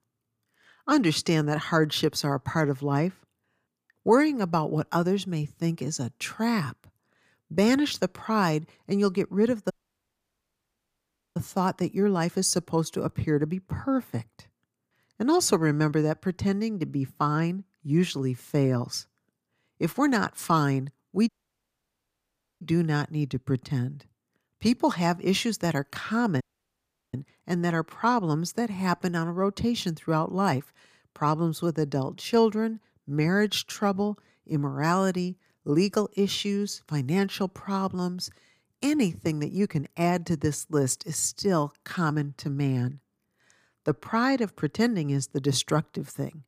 Understand that hardships are a part of life. Worrying about what others may think is a trap. Banish the pride, and you'll get rid of the thought that your life is supposed to appear to be perfect. And also remember that pretending to be fine usually fails. If we're not fine, we do not need to pretend. People have issues that are common and that are problems that happen on a rotation throughout life problems with adult children, marriage trouble, immorality, legal issues, financial problems. Anything that you can add to this list is still common to man. The pride of pretending is the destructive thing.